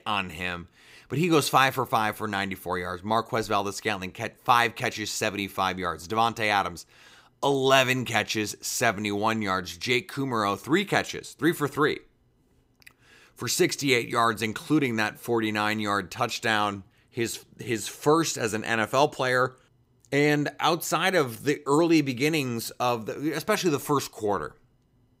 on him. But he goes five for five for 94 yards. Marquez Valdez Scantling, five catches, 75 yards. Devontae Adams, 11 catches, 71 yards. Jake Kumaro, three catches, three for three, for 68 yards, including that 49 yard touchdown. His, his first as an NFL player. And outside of the early beginnings of, the, especially the first quarter,